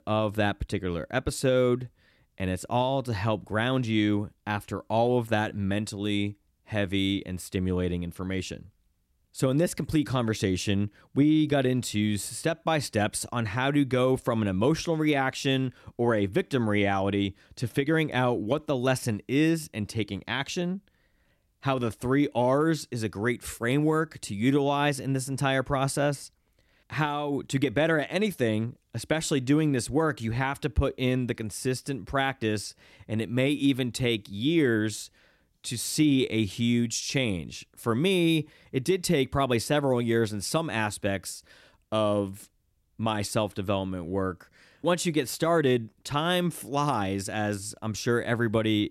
of that particular episode. And it's all to help ground you after all of that mentally heavy and stimulating information. So in this complete conversation, we got into step by steps on how to go from an emotional reaction or a victim reality to figuring out what the lesson is and taking action. How the 3 Rs is a great framework to utilize in this entire process. How to get better at anything, especially doing this work, you have to put in the consistent practice and it may even take years. To see a huge change. For me, it did take probably several years in some aspects of my self development work. Once you get started, time flies, as I'm sure everybody